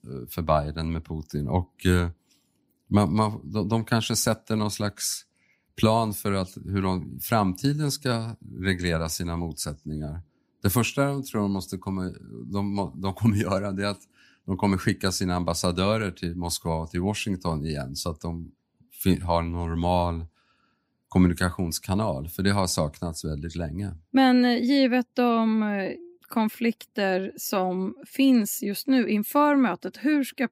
för Biden med Putin. och man, man, de, de kanske sätter någon slags plan för att, hur de, framtiden ska reglera sina motsättningar. Det första de tror de, måste komma, de, de kommer göra, det är att... De kommer skicka sina ambassadörer till Moskva och till Washington igen så att de har en normal kommunikationskanal, för det har saknats väldigt länge. Men givet de konflikter som finns just nu inför mötet hur ska